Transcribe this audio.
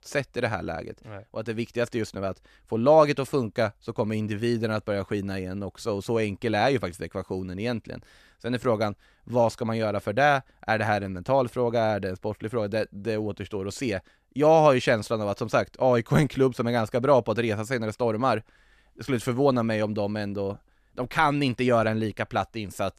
sätt i det här läget. Nej. Och att det viktigaste just nu är att få laget att funka, så kommer individerna att börja skina igen också. Och så enkel är ju faktiskt ekvationen egentligen. Sen är frågan, vad ska man göra för det? Är det här en mental fråga? Är det en sportlig fråga? Det, det återstår att se. Jag har ju känslan av att, som sagt, AIK är en klubb som är ganska bra på att resa sig när det stormar. Det skulle inte förvåna mig om de ändå de kan inte göra en lika platt